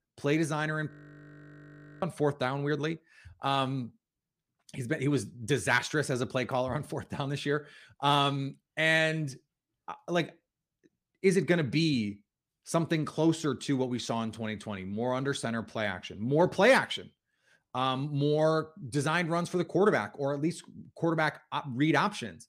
play designer and on fourth down weirdly. Um, He's been, he was disastrous as a play caller on fourth down this year. Um, and like, is it going to be something closer to what we saw in 2020? More under center play action, more play action, um, more designed runs for the quarterback or at least quarterback read options.